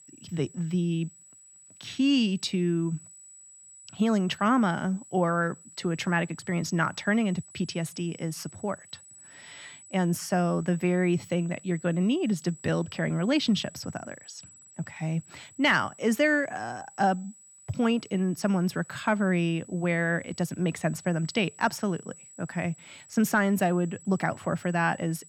the the key to healing trauma or to a traumatic experience not turning into ptsd is support and so the very thing that you're going to need is to build caring relationships with others okay now is there a, a Point in someone's recovery where it doesn't make sense for them to date? Absolutely. Okay. Some signs I would look out for for that is